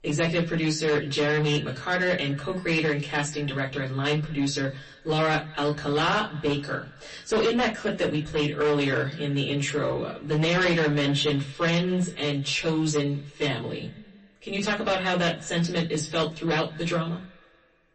executive producer Jeremy McCarter and co creator and casting director and line producer Laura Alcala Baker. So in that clip that we played earlier in the intro, the narrator mentioned friends and chosen family. Mm-hmm. Can you talk about how that sentiment is felt throughout the drama?